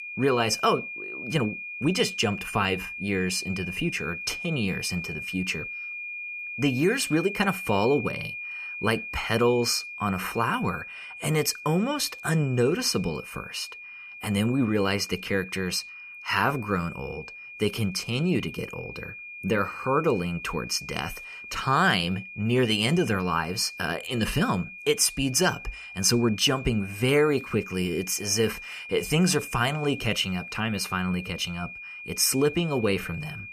realize, Oh, you know, we just jumped five years into the future or 10 years into the future. The years really kind of fall away like petals on a flower. And it's almost unnoticeable at first. And then we realize the characters have grown old. They continue to get older they're hurtling towards death time near the end of their lives uh, in the film it speeds up and so we're jumping very quickly it's as if things are finally catching up time is finally catching up it's slipping away from them